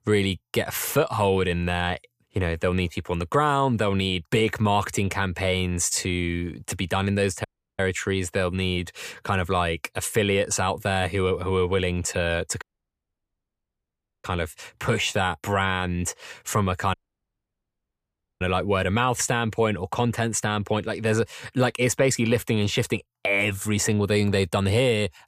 really get a foothold in there, you know they'll need people on the ground. They'll need big marketing campaigns to to be done in those territories. They'll need kind of like affiliates out there who are who are willing to to kind of push that brand from a kind of like word of mouth standpoint or content standpoint. Like there's a, like it's basically lifting and shifting every single thing they've done here